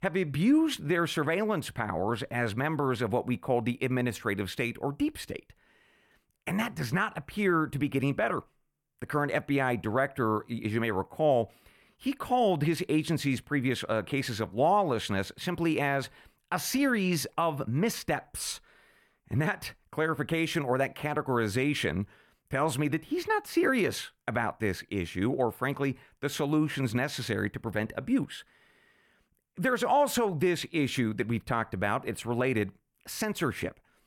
have abused their surveillance powers as members of what we call the administrative state or deep state. And that does not appear to be getting better. The current FBI director, as you may recall, he called his agency's previous uh, cases of lawlessness simply as a series of missteps. And that clarification or that categorization tells me that he's not serious about this issue or, frankly, the solutions necessary to prevent abuse. There's also this issue that we've talked about, it's related censorship.